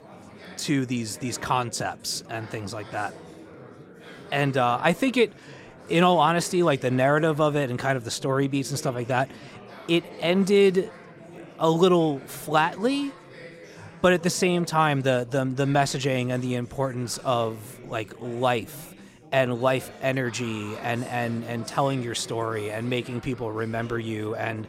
to these these concepts and things like that. And uh, I think it, in all honesty, like the narrative of it and kind of the story beats and stuff like that, it ended a little flatly but at the same time the, the, the messaging and the importance of like life and life energy and, and, and telling your story and making people remember you and